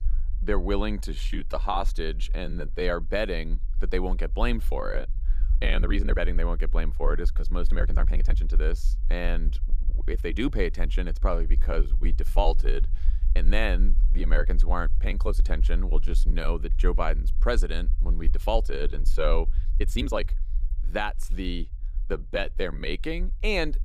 they're willing to shoot the hostage and that they are betting that they won't get blamed for it. And the reason they're betting they won't get blamed for it is because most Americans aren't paying attention to this. And if they do pay attention, it's probably because we defaulted. And then the Americans who aren't paying close attention will just know that Joe Biden's president when we defaulted. And so it seems like that's the the bet they're making. And